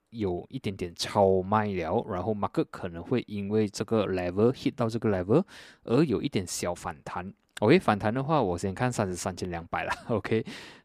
有一点点超卖了，然后马克可能会因为这个 level hit 到这个 level，而有一点小反弹。OK，反弹的话，我先看三十三千两百了。OK，